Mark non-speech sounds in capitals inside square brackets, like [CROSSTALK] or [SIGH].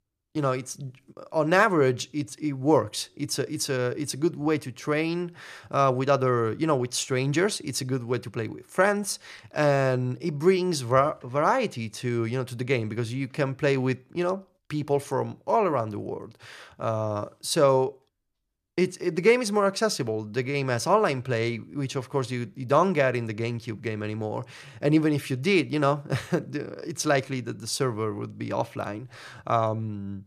you know, it's on average, it it works. It's a, it's a it's a good way to train uh, with other you know with strangers. It's a good way to play with friends, and it brings var- variety to you know to the game because you can play with you know people from all around the world. Uh, so. It, it, the game is more accessible. The game has online play, which of course you, you don't get in the GameCube game anymore. And even if you did, you know, [LAUGHS] it's likely that the server would be offline.